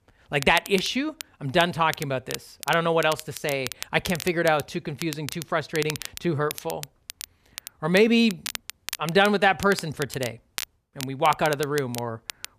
like that issue. I'm done talking about this. I don't know what else to say. I can't figure it out. Too confusing, too frustrating, too hurtful. Or maybe I'm done with that person for today and we walk out of the room, or